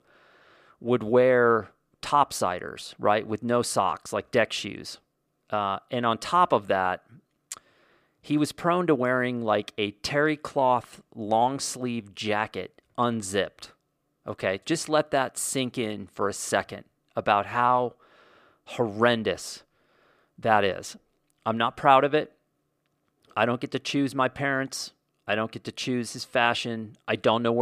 would wear topsiders right with no socks like deck shoes uh, and on top of that he was prone to wearing like a terry cloth long sleeve jacket unzipped. Okay, just let that sink in for a second about how horrendous that is. I'm not proud of it. I don't get to choose my parents. I don't get to choose his fashion. I don't know